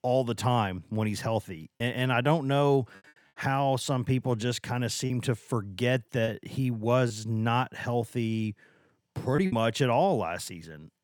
all the time when he's healthy. And, and I don't know how some people just kind of seem to forget that he was not healthy pretty much at all last season